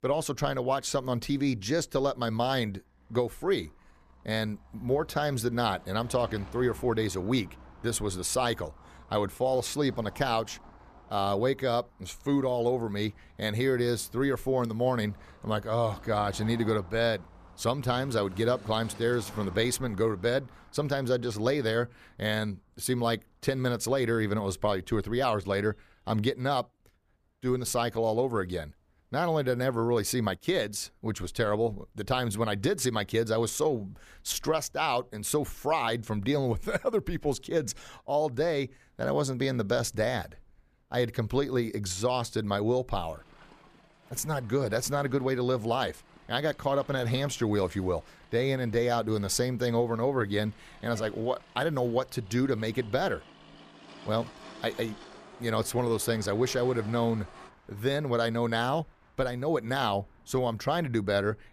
but also trying to watch something on tv just to let my mind go free and more times than not, and I'm talking three or four days a week, this was the cycle. I would fall asleep on the couch, uh, wake up, there's food all over me, and here it is, three or four in the morning. I'm like, oh gosh, I need to go to bed. Sometimes I would get up, climb stairs from the basement, go to bed. Sometimes I'd just lay there, and it seemed like 10 minutes later, even though it was probably two or three hours later, I'm getting up, doing the cycle all over again. Not only did I never really see my kids, which was terrible, the times when I did see my kids, I was so stressed out and so fried from dealing with other people's kids all day that I wasn't being the best dad. I had completely exhausted my willpower. That's not good. That's not a good way to live life. And I got caught up in that hamster wheel, if you will, day in and day out, doing the same thing over and over again. And I was like, what? I didn't know what to do to make it better. Well, I, I you know, it's one of those things I wish I would have known then what I know now. But I know it now, so I'm trying to do better,